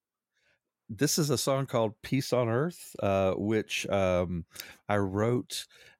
This is a song called "Peace on Earth," uh, which um, I wrote.